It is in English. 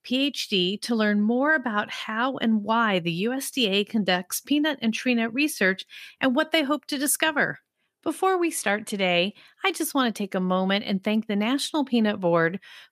phd, to learn more about how and why the usda conducts peanut and tree nut research and what they hope to discover. before we start today, i just want to take a moment and thank the national peanut board